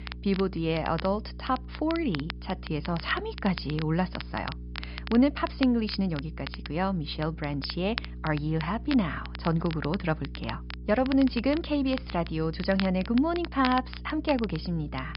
빌보드의 Adult Top 40 차트에서 3위까지 올랐었어요. 오늘 팝 o p s e n 는 여기까지고요. 미셸 브랜치의 Are You Happy Now 전곡으로 들어볼게요. 여러분은 지금 KBS 라디오 조정현의 Good Morning Pops 함께하고 계십니다.